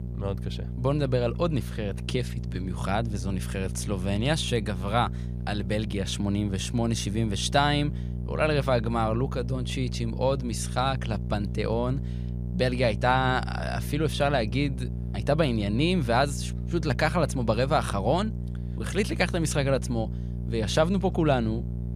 מאוד קשה. בואו נדבר על עוד נבחרת כיפית במיוחד, וזו נבחרת סלובניה, שגברה על בלגיה 88, 72. ועולה לרבע הגמר, לוקה דון צ'יץ' עם עוד משחק לפנתיאון. בלגיה הייתה, אפילו אפשר להגיד, הייתה בעניינים, ואז פשוט לקח על עצמו ברבע האחרון, הוא החליט לקח את המשחק על עצמו, וישבנו פה כולנו,